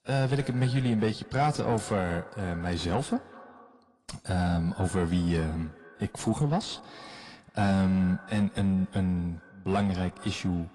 uh, wil ik met jullie een beetje praten over uh, mijzelf. Uh, over wie uh, ik vroeger was. Um, en een, een belangrijk issue,